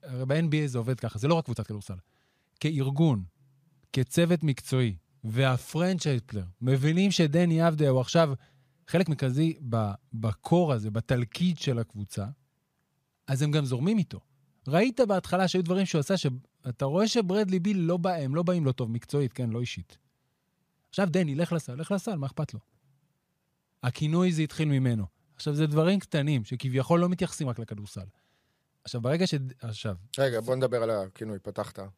כ... ב-NBA זה עובד ככה, זה לא רק קבוצת כדורסל, כארגון, כצוות מקצועי, והפרנצ'ייטלר, מבינים שדני עבדה הוא עכשיו חלק מכזה בקור הזה, בת אז הם גם זורמים איתו. ראית בהתחלה שהיו דברים שהוא עשה, שאתה רואה שברדלי ביל לא באה, הם לא באים לו טוב, מקצועית, כן, לא אישית. עכשיו, דני, לך לסל, לך לסל, מה אכפת לו? הכינוי, זה התחיל ממנו. עכשיו, זה דברים קטנים, שכביכול לא מתייחסים רק לכדורסל. עכשיו, ברגע ש... עכשיו... רגע, בוא נדבר על הכינוי, פתחת